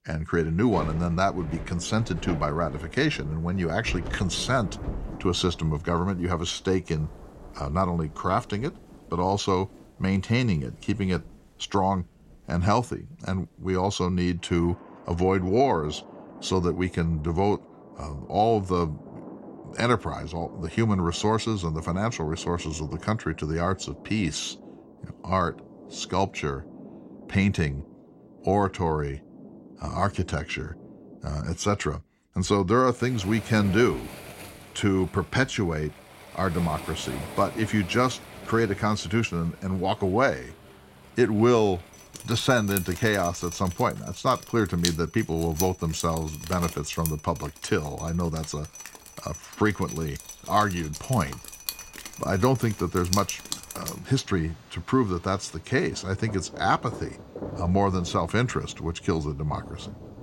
and create a new one, and then that would be consented to by ratification. And when you actually consent to a system of government, you have a stake in uh, not only crafting it but also maintaining it, keeping it strong and healthy. And we also need to avoid wars so that we can devote uh, all of the enterprise all the human resources and the financial resources of the country to the arts of peace you know, art sculpture painting oratory uh, architecture uh, etc and so there are things we can do to perpetuate our democracy but if you just create a constitution and, and walk away it will Descend into chaos at some point. It's not clear to me that people will vote themselves benefits from the public till. I know that's a, a frequently argued point. But I don't think that there's much uh, history to prove that that's the case. I think it's apathy uh, more than self interest which kills a democracy. Uh,